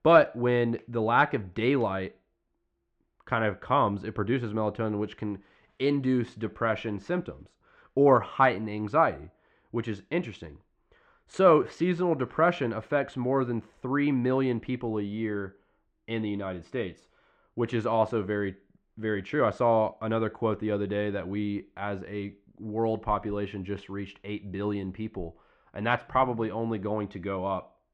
But when the lack of daylight kind of comes, it produces melatonin, which can induce depression symptoms or heighten anxiety, which is interesting. So, seasonal depression affects more than 3 million people a year. In the United States, which is also very, very true. I saw another quote the other day that we, as a world population, just reached eight billion people, and that's probably only going to go up.